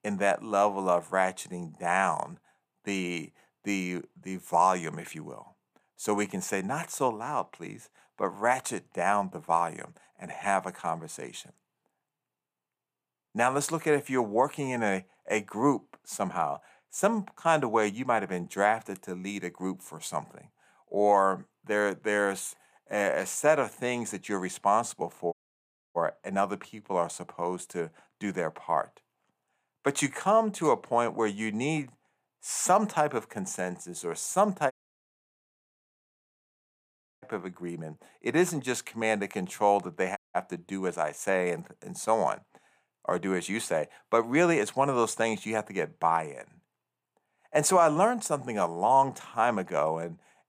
in that level of ratcheting down the, the, the volume, if you will. So we can say, not so loud, please, but ratchet down the volume and have a conversation. Now, let's look at if you're working in a, a group somehow, some kind of way you might have been drafted to lead a group for something, or there, there's a, a set of things that you're responsible for and other people are supposed to do their part. But you come to a point where you need some type of consensus or some type of agreement. It isn't just command and control that they have to do as I say and, and so on. Or do as you say, but really it's one of those things you have to get buy in. And so I learned something a long time ago in,